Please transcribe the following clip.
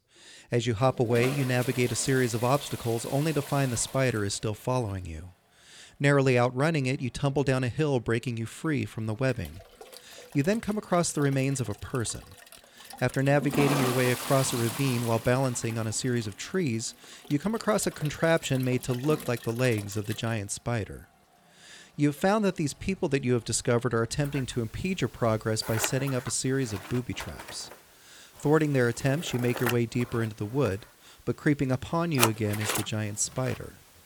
As you hop away, you navigate a series of obstacles only to find the spider is still following you. Narrowly outrunning it, you tumble down a hill breaking you free from the webbing. You then come across the remains of a person. After navigating your way across a ravine while balancing on a series of trees, you come across a contraption made to look like the legs of the giant spider. You have found that these people that you have discovered are attempting to impede your progress by setting up a series of booby traps. Thwarting their attempts, you make your way deeper into the wood, but creeping upon you again is the giant spider.